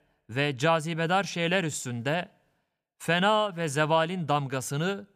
ve cazibedar şeyler üstünde fena ve zevalin damgasını